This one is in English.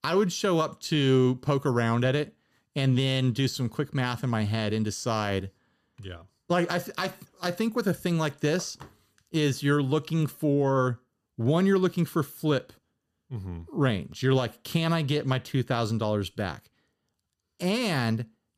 I would show up to poke around at it and then do some quick math in my head and decide. Yeah. Like I th- I th- I think with a thing like this is you're looking for. One, you're looking for flip mm-hmm. range. You're like, can I get my $2,000 back? And